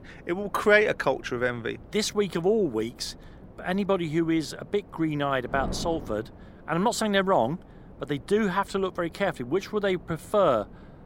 it will create a culture of envy. This week of all weeks, anybody who is a bit green eyed about Salford, and I'm not saying they're wrong, but they do have to look very carefully which would they prefer